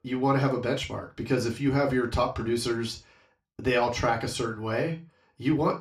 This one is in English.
you want to have a benchmark because if you have your top producers, they all track a certain way. You want